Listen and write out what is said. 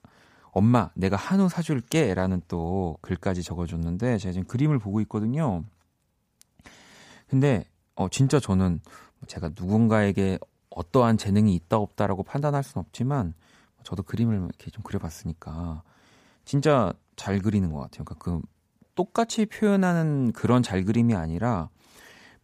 엄마, 내가 한우 사줄게. 라는 또 글까지 적어줬는데, 제가 지금 그림을 보고 있거든요. 근데, 어, 진짜 저는 제가 누군가에게 어떠한 재능이 있다 없다라고 판단할 순 없지만, 저도 그림을 이렇게 좀 그려봤으니까, 진짜 잘 그리는 것 같아요. 그, 그러니까 니 그, 똑같이 표현하는 그런 잘 그림이 아니라,